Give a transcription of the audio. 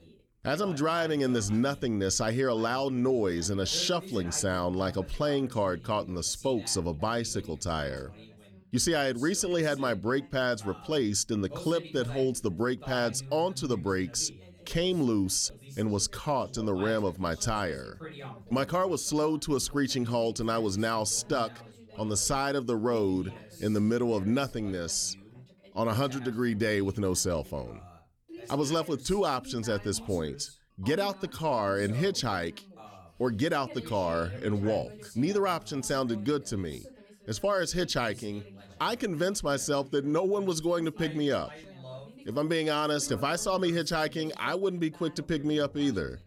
As I'm driving in this nothingness, I hear a loud noise and a shuffling sound like a playing card caught in the spokes of a bicycle tire. You see, I had recently had my brake pads replaced, and the clip that holds the brake pads onto the brakes came loose and was caught in the rim of my tire. My car was slowed to a screeching halt and I was now stuck on the side of the road in the middle of nothingness on a hundred degree day with no cell phone. I was left with two options at this point. Get out the car and hitchhike or get out the car and walk. Neither option sounded good to me. As far as hitchhiking, I convinced myself that no one was going to pick me up. If I'm being honest, if I saw me hitchhiking, I wouldn't be quick to pick me up either.